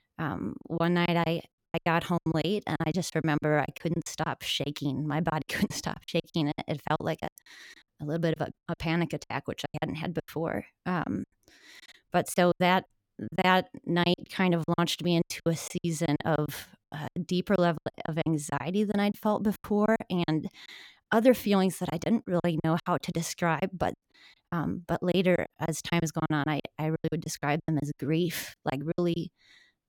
um, one night I. I got home late and I just remember I couldn't stop shaking. My body couldn't stop shaking. And it felt like a, a little bit of a, a panic attack, which I hadn't had before. Um, but so that that night kind of launched me into a season of a deeper level of anxiety than I'd felt before and other feelings that I didn't really know how to describe. But, um, but later, as time has gone on, I, I really would describe them as grief, like really